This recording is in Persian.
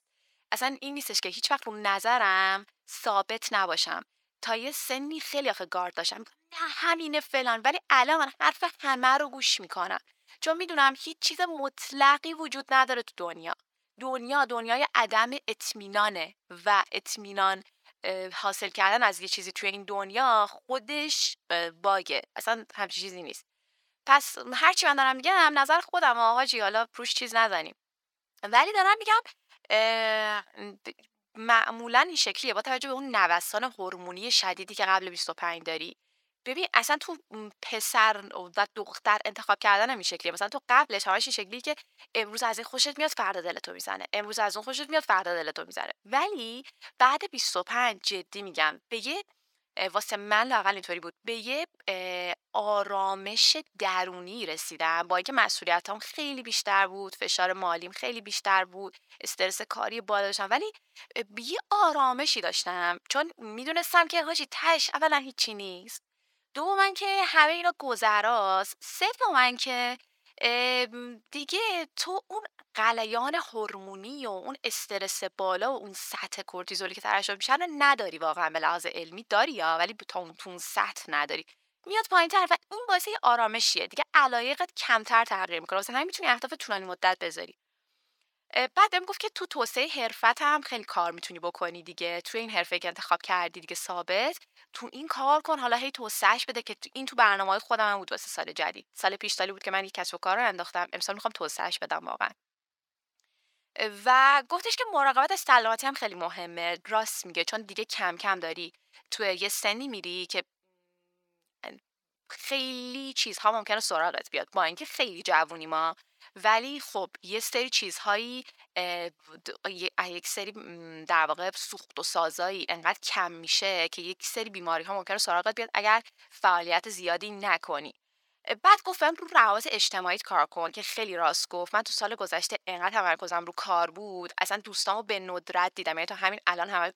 اصلا این نیستش که هیچ وقت رو نظرم ثابت نباشم تا یه سنی خیلی آخه گارد داشتم نه همین فلان ولی الان حرف همه رو گوش میکنم چون میدونم هیچ چیز مطلقی وجود نداره تو دنیا دنیا دنیای عدم اطمینانه و اطمینان حاصل کردن از یه چیزی توی این دنیا خودش باگه اصلا همچی چیزی نیست پس هرچی من دارم میگم نظر خودم آقا جی حالا پروش چیز نزنیم ولی دارم میگم معمولا این شکلیه با توجه به اون نوسان هورمونی شدیدی که قبل 25 داری ببین اصلا تو پسر و دختر انتخاب کردن هم شکلیه مثلا تو قبلش همش این شکلی که امروز از این خوشت میاد فردا دلت تو میزنه امروز از اون خوشت میاد فردا دلت تو میزنه ولی بعد 25 جدی میگم به یه واسه من لاقل اینطوری بود به یه آرامش درونی رسیدم با اینکه مسئولیتام خیلی بیشتر بود فشار مالیم خیلی بیشتر بود استرس کاری بالا داشتم ولی یه آرامشی داشتم چون میدونستم که هاشی تش اولا هیچی نیست دو با من که همه اینا گذراست سه من که دیگه تو اون قلیان هورمونی و اون استرس بالا و اون سطح کورتیزولی که ترشح میشه نداری واقعا به لحاظ علمی داری یا ولی تا اون سطح نداری میاد پایین تر و این واسه ای آرامشیه دیگه علایقت کمتر تغییر میکنه واسه اهداف طولانی مدت بذاری بعدم گفت که تو توسعه حرفت هم خیلی کار میتونی بکنی دیگه تو این حرفه که انتخاب کردی دیگه ثابت تو این کار کن حالا هی توسعهش بده که تو این تو برنامه خودم هم بود واسه سال جدید سال پیش دالی بود که من یک کسب و کار رو انداختم امسال میخوام توسعهش بدم واقعا و گفتش که مراقبت از سلامتی هم خیلی مهمه راست میگه چون دیگه کم کم داری تو یه سنی میری که خیلی چیزها ممکنه سرعت بیاد با اینکه خیلی جوونی ما ولی خب یه سری چیزهایی یک سری در واقع سوخت و سازایی انقدر کم میشه که یک سری بیماری ها ممکنه سراغت بیاد اگر فعالیت زیادی نکنی بعد گفتم رو روابط اجتماعی کار کن که خیلی راست گفت من تو سال گذشته انقدر تمرکزم رو کار بود اصلا دوستامو به ندرت دیدم یعنی تا همین الان